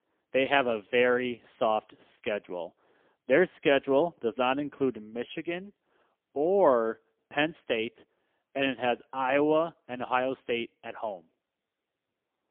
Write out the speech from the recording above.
They have a very soft schedule. Their schedule does not include Michigan or Penn State, and it has Iowa and Ohio State at home.